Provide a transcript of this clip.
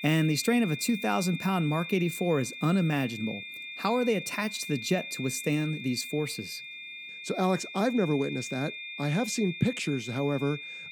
And the strain of a 2,000 pound Mark 84 is unimaginable. How are they attached to the jet to withstand these forces? So, Alex, I've never witnessed that. I have seen pictures, however,